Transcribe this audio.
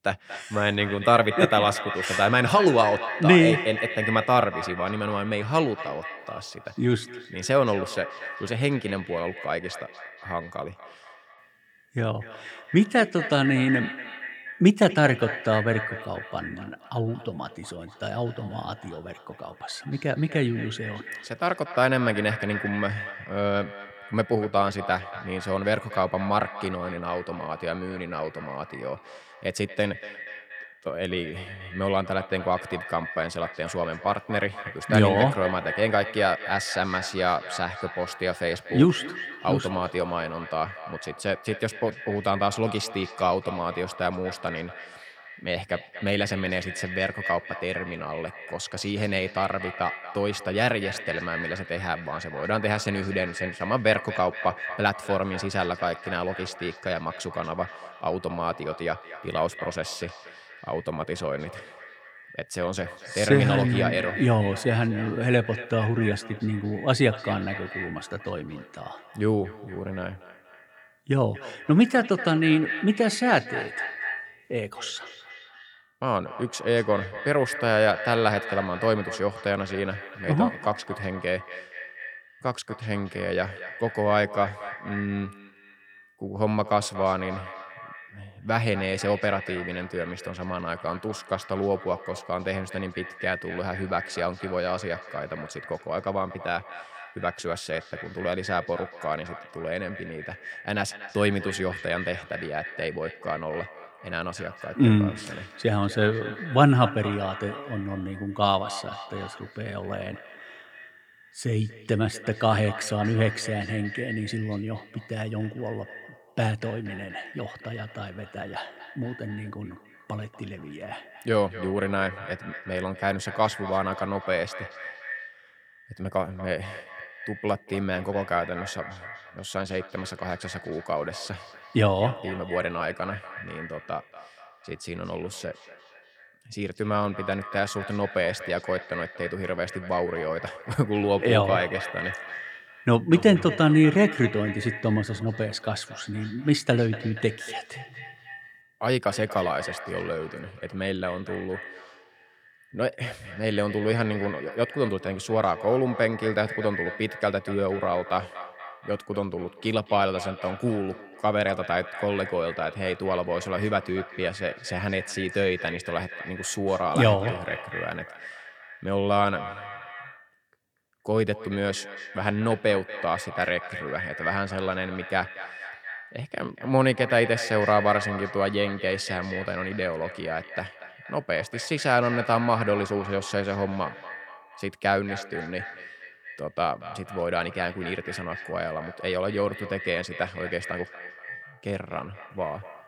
mä en niin tarvitse tätä laskutusta tai mä en halua ottaa, niin. ei, en, ettenkö mä tarvisi, vaan nimenomaan me ei haluta ottaa sitä. Just. Niin se on ollut se, kyllä se henkinen puoli ollut kaikista hankali. Joo. Mitä tota niin... Mitä tarkoittaa verkkokaupan automatisointi tai automaatio verkkokaupassa? Mikä, mikä juju se on? Se tarkoittaa enemmänkin ehkä, niin me, öö, kun me puhutaan sitä, niin se on verkkokaupan markkinoinnin automaatio ja myynnin automaatio. Et sitten, to, eli me ollaan tällä hetkellä Active Campaign, se on Suomen partneri, ja pystytään integroimaan tekemään kaikkia SMS ja sähköpostia, Facebook, Just. Automaatiomainontaa. Mutta sitten sit jos puhutaan taas logistiikka automaatiosta ja muusta, niin me ehkä meillä se menee sitten se verkokauppaterminaalle, koska siihen ei tarvita toista järjestelmää, millä se tehdään, vaan se voidaan tehdä sen yhden sen saman verkkokauppa, platformin sisällä kaikki nämä logistiikka ja maksukanava, automaatiot ja tilausprosessi, automatisoinnit. Että se on se terminologiaero. Sehän, joo, sehän helpottaa hurjasti niin kuin asiakkaan näkökulmasta toimintaa. Joo, juuri näin. Joo. No mitä, tota, niin, mitä sä teet Eekossa? Olen yksi Eekon perustaja ja tällä hetkellä mä oon toimitusjohtajana siinä. Meitä Oho. on 20 henkeä, 20 henkeä ja koko aika mm, kun homma kasvaa, niin vähenee se operatiivinen työ, mistä on samaan aikaan tuskasta luopua, koska on tehnyt sitä niin pitkää, tullut ihan hyväksi ja on kivoja asiakkaita, mutta sitten koko aika vaan pitää hyväksyä se, että kun tulee lisää porukkaa, niin sitten tulee enempi niitä NS-toimitusjohtajan tehtäviä, että ei voikaan olla enää asiakkaita. Mm. Niin. Sehän on se vanha periaate on, on niin kuin kaavassa, että jos rupeaa olemaan seitsemästä, kahdeksaan, yhdeksään henkeen, niin silloin jo pitää jonkun olla päätoiminen johtaja tai vetäjä, muuten niin paletti leviää. Joo, juuri näin. Et meillä on käynyt se kasvu vaan aika nopeasti. me, me tuplattiin meidän koko käytännössä jossain seitsemässä, kahdeksassa kuukaudessa Joo. viime vuoden aikana. Niin tota, sit siinä on ollut se siirtymä, on pitänyt tässä suhteen nopeasti ja koittanut, ettei tule hirveästi vaurioita, kun luopuu Joo. kaikesta. Niin. No miten niin. Tota, niin rekrytointi sitten tuommoisessa nopeassa kasvussa, niin mistä löytyy tekijät? Aika sekalaisesti on löytynyt, että on tullut, no, on tullut ihan niin kuin, jotkut on tullut suoraan koulun penkiltä, jotkut on tullut pitkältä työuralta, jotkut on tullut kilpailta, sen että on kuullut kavereilta tai kollegoilta, että hei tuolla voisi olla hyvä tyyppi ja se, sehän etsii töitä, niistä on lähdetty, niin kuin suoraan Joo. lähdetty rekryään. Et me ollaan koitettu myös vähän nopeuttaa sitä rekryä. Että vähän sellainen, mikä ehkä moni, ketä itse seuraa varsinkin tuo Jenkeissä ja muuten on ideologia, että nopeasti sisään annetaan mahdollisuus, ja jos ei se homma sitten käynnisty, niin tota, sitten voidaan ikään kuin irtisanoa kuin ajalla, mutta ei ole jouduttu tekemään sitä oikeastaan kuin kerran